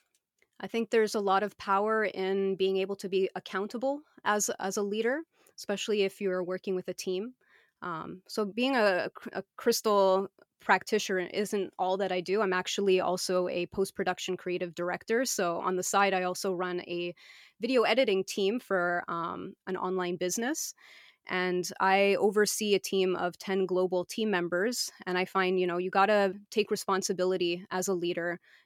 I think there's a lot of power in being able to be accountable as, as a leader, especially if you're working with a team. Um, so, being a, a crystal practitioner isn't all that I do. I'm actually also a post production creative director. So, on the side, I also run a video editing team for um, an online business. And I oversee a team of ten global team members, and I find you know you gotta take responsibility as a leader.